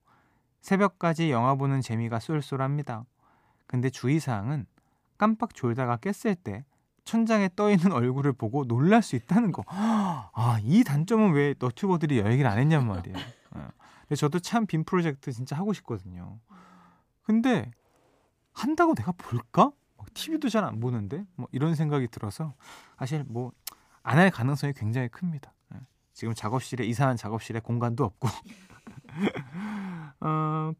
새벽까지 영화 보는 재미가 쏠쏠합니다. 근데 주의사항은 깜빡 졸다가 깼을 때, 천장에 떠있는 얼굴을 보고 놀랄 수 있다는 거. 아, 이 단점은 왜 너튜버들이 여행을 안 했냐 말이에요. 저도 참빔 프로젝트 진짜 하고 싶거든요. 근데, 한다고 내가 볼까? TV도 잘안 보는데? 뭐 이런 생각이 들어서, 사실 뭐, 안할 가능성이 굉장히 큽니다. 지금 작업실에 이상한 작업실에 공간도 없고